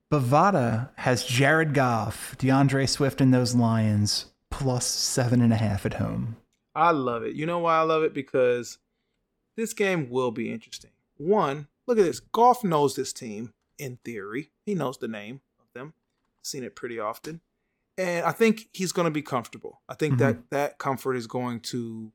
Bavada has Jared Goff, DeAndre Swift, and those Lions plus seven and a half at home. I love it. You know why I love it? Because this game will be interesting. One, Look at this. Goff knows this team in theory. He knows the name of them, I've seen it pretty often. And I think he's going to be comfortable. I think mm-hmm. that that comfort is going to